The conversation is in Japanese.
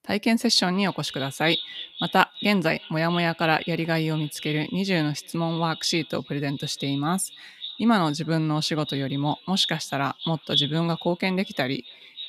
体験セッションにお越しくださいまた現在もやもやからやりがいを見つける20の質問ワークシートをプレゼントしています今の自分のお仕事よりももしかしたらもっと自分が貢献できたり